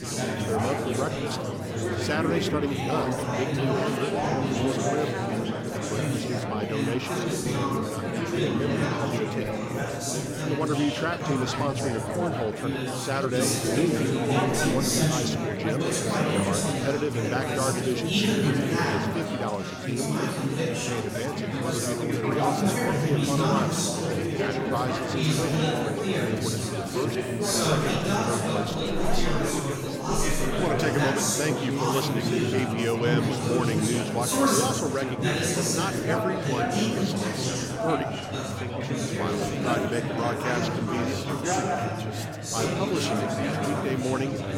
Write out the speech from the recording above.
to their monthly breakfast Saturday, starting at nine, in the Big Blue Hangar at the Morrilton Municipal Airport. The breakfast is by donation. You do not need to be a member to attend. And the Wonderview Trap Team is sponsoring a cornhole tournament Saturday at noon at the Wonderview High School gym. There are competitive and backyard divisions. The entry fee is fifty dollars a team. You can pay in advance at the Wonderview Elementary office or pay upon arrival. Cash prizes and trophy boards will be awarded for the 1st, 2nd, and 3rd place teams. We want to take a moment and thank you for listening to KVOM's Morning News Watch, but we also recognize that not everyone can listen at 7:30. That's why we've tried to make the broadcast convenient for everyone by publishing it each weekday morning